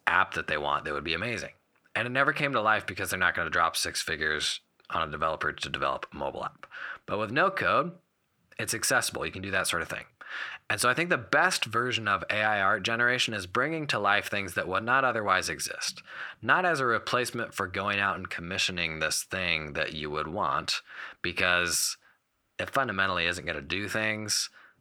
app that they want that would be amazing. And it never came to life because they're not going to drop six figures on a developer to develop a mobile app. But with no code, it's accessible, you can do that sort of thing. And so, I think the best version of AI art generation is bringing to life things that would not otherwise exist, not as a replacement for going out and commissioning this thing that you would want, because it fundamentally isn't going to do things